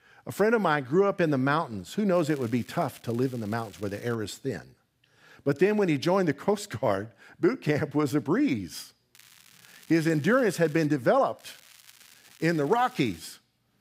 A friend of mine grew up in the mountains. Who knows it would be tough to live in the mountains where the air is thin. But then when he joined the Coast Guard, Boot camp was a breeze. His endurance had been developed in the Rockies,